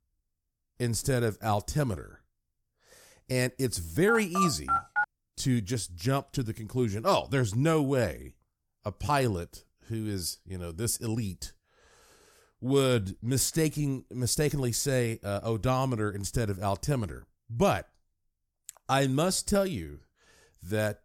instead of altimeter and it's very easy to just jump to the conclusion oh there's no way a pilot who is you know this elite would mistaken, mistakenly say uh, odometer instead of altimeter but i must tell you that